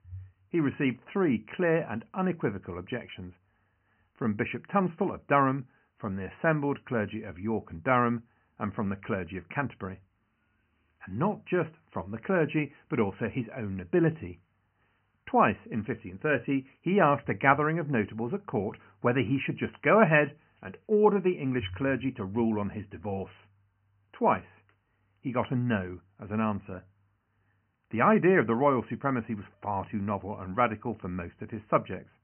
He received three clear and unequivocal objections from Bishop Tunstall of Durham, from the assembled clergy of York and Durham, and from the clergy of Canterbury. And not just from the clergy, but also his own nobility. Twice in 1530, he asked a gathering of notables at court whether he should just go ahead and order the English clergy to rule on his divorce. Twice, he got a no as an answer. The idea of the royal supremacy was far too novel and radical for most of his subjects.